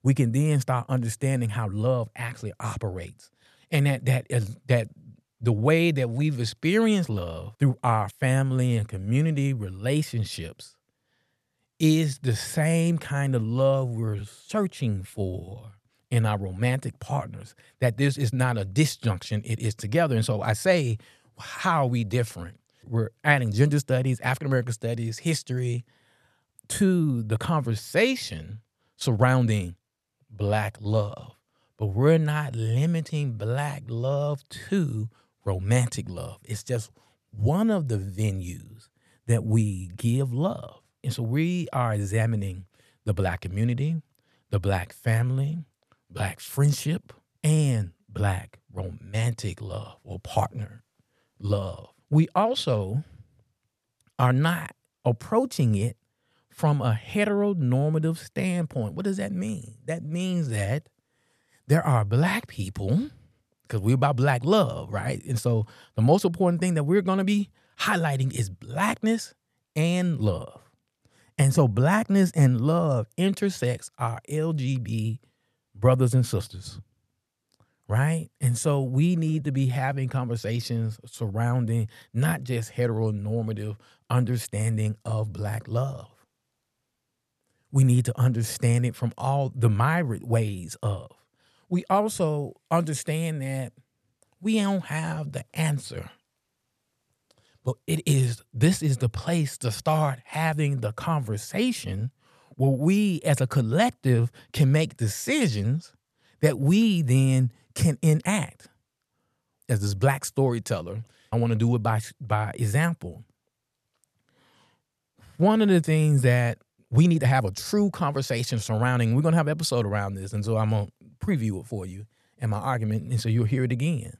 we can then start understanding how love actually operates and that that, is, that the way that we've experienced love through our family and community relationships is the same kind of love we're searching for in our romantic partners that this is not a disjunction. it is together. And so I say, how are we different? We're adding gender studies, African American studies, history to the conversation surrounding Black love. But we're not limiting Black love to romantic love. It's just one of the venues that we give love. And so we are examining the Black community, the Black family, Black friendship, and Black romantic love or partner love we also are not approaching it from a heteronormative standpoint what does that mean that means that there are black people cuz we're about black love right and so the most important thing that we're going to be highlighting is blackness and love and so blackness and love intersects our lgbt brothers and sisters right and so we need to be having conversations surrounding not just heteronormative understanding of black love we need to understand it from all the myriad ways of we also understand that we don't have the answer but it is this is the place to start having the conversation where we as a collective can make decisions that we then can enact as this black storyteller I want to do it by by example one of the things that we need to have a true conversation surrounding we're going to have an episode around this and so I'm going to preview it for you and my argument and so you'll hear it again